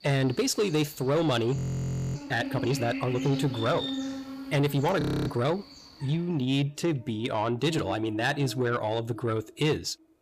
and basically, they throw money at companies that are looking to grow. And if you want to grow, you need to be on digital. I mean, that is where all of the growth is